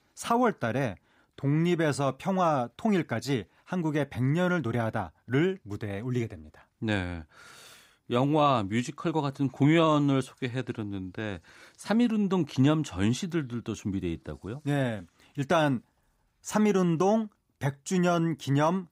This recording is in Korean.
(4월달에) 독립에서 평화통일까지 한국의 (100년을) 노래하다를 무대에 올리게 됩니다. 네. 영화, 뮤지컬과 같은 공연을 소개해드렸는데 3.1운동 기념 전시들도 준비되어 있다고요? 네. 일단 3.1운동 100주년 기념